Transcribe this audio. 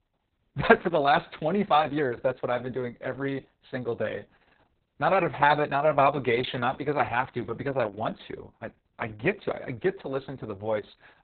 that for the last 25 years that's what i've been doing every single day not out of habit not out of obligation not because i have to but because i want to i, I get to i get to listen to the voice